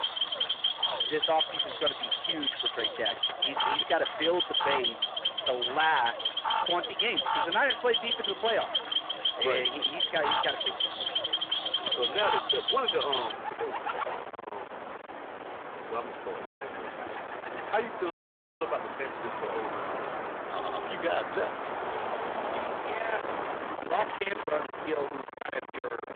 This off is going to be huge for Drake Jackson. He's he's got to build the base to last twenty games because the Niners played deep into the playoffs. Right. He's, got, he's got to fix that. So now the, the one of the um the most um well I'm gonna start here first. How do you feel about the San Francisco O line? A few guys left. Yeah, you lost Dan skill, who was kind of your